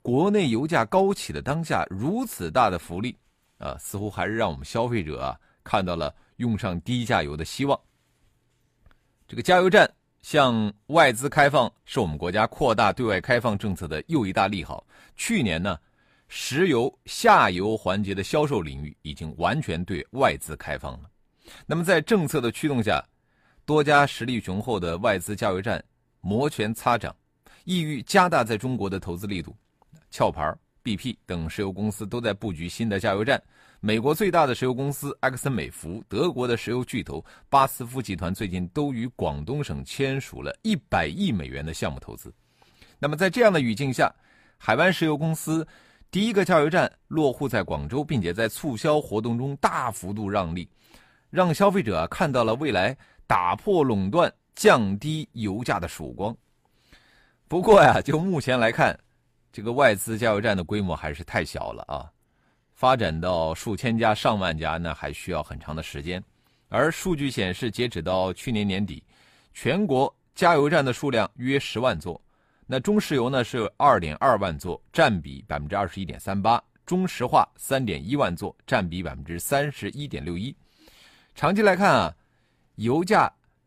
国内油价高企的当下，如此大的福利，啊，似乎还是让我们消费者啊看到了用上低价油的希望。这个加油站向外资开放，是我们国家扩大对外开放政策的又一大利好。去年呢？石油下游环节的销售领域已经完全对外资开放了。那么，在政策的驱动下，多家实力雄厚的外资加油站摩拳擦掌，意欲加大在中国的投资力度。壳牌、BP 等石油公司都在布局新的加油站。美国最大的石油公司埃克森美孚、德国的石油巨头巴斯夫集团最近都与广东省签署了一百亿美元的项目投资。那么，在这样的语境下，海湾石油公司。第一个加油站落户在广州，并且在促销活动中大幅度让利，让消费者看到了未来打破垄断、降低油价的曙光。不过呀、啊，就目前来看，这个外资加油站的规模还是太小了啊！发展到数千家、上万家，那还需要很长的时间。而数据显示，截止到去年年底，全国加油站的数量约十万座。那中石油呢是二点二万座，占比百分之二十一点三八；中石化三点一万座，占比百分之三十一点六一。长期来看啊，油价